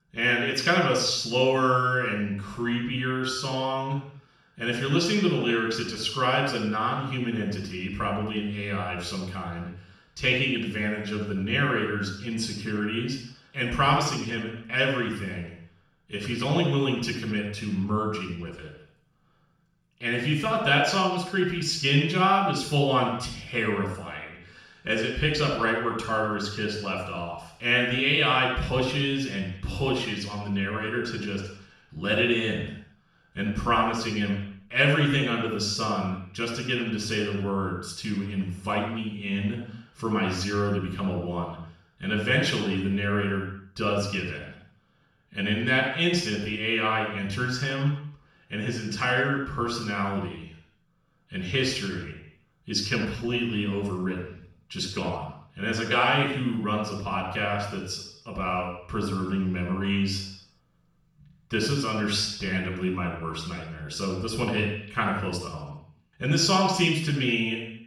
And it's kind of a slower and creepier song. And if you're listening to the lyrics, it describes a non human entity, probably an AI of some kind, taking advantage of the narrator's insecurities and promising him everything if he's only willing to commit to merging with it. And if you thought that song was creepy, Skin Job is full on terrifying. As it picks up right where Tartarus Kiss left off. And the AI pushes and pushes on the narrator to just let it in and promising him everything under the sun just to get him to say the words to invite me in for my zero to become a one. And eventually the narrator does give in. And in that instant, the AI enters him and his entire personality and history is completely overwritten. Just gone. And as a guy who runs a podcast that's about preserving memories, this is understandably my worst nightmare. So this one hit kind of close to home. And this song seems to me